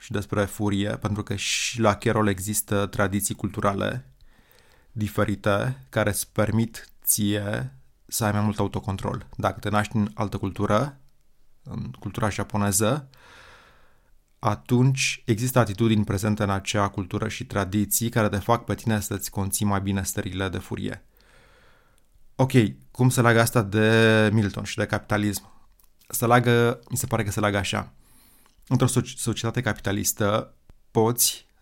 și despre furie, pentru că și la Carol există tradiții culturale diferite care îți permit ție să ai mai mult autocontrol. Dacă te naști în altă cultură, în cultura japoneză, atunci există atitudini prezente în acea cultură și tradiții care de fac pe tine să-ți conții mai bine stările de furie. Ok, cum se leagă asta de Milton și de capitalism? Se leagă, mi se pare că se leagă așa. Într-o societate capitalistă poți